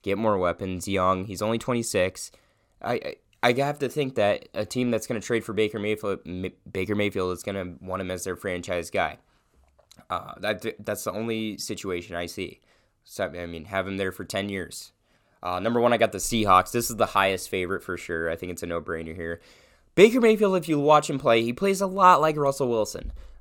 Get more weapons, young. He's only 26. I I, I have to think that a team that's going to trade for Baker Mayfield, May, Baker Mayfield is going to want him as their franchise guy. Uh, that that's the only situation I see. So, I mean, have him there for 10 years. Uh, number one, I got the Seahawks. This is the highest favorite for sure. I think it's a no brainer here. Baker Mayfield. If you watch him play, he plays a lot like Russell Wilson.